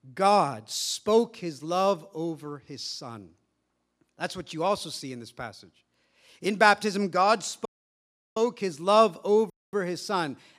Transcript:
God spoke His love over His Son. That's what you also see in this passage. In baptism, God spoke His love over His Son